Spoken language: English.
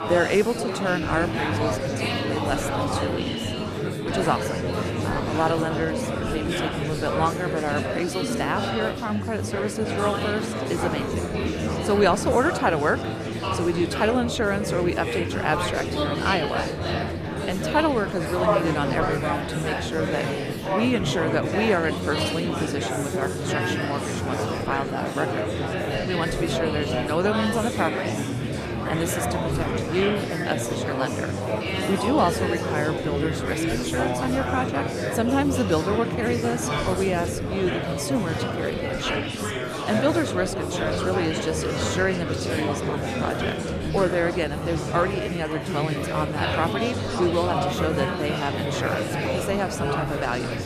they're able to turn our appraisals in typically less than two weeks, which is awesome. Um, a lot of lenders may be taking a little bit longer, but our appraisal staff here at Farm Credit Services Rural First is amazing. So, we also order title work. So, we do title insurance or we update your abstract here in Iowa. And title work is really needed on every loan to make sure that we ensure that we are in first lien position with our construction mortgage once we filed that of record. We want to be sure there's no other liens on the property. And this is to protect you and us as your lender. We do also require builder's risk insurance on your project. Sometimes the builder will carry this or we ask you, the consumer, to carry the insurance. And builder's risk insurance really is just insuring the materials on the project. Or, there again, if there's already any other dwellings on that property, we will have to show that they have insurance because they have some type of value.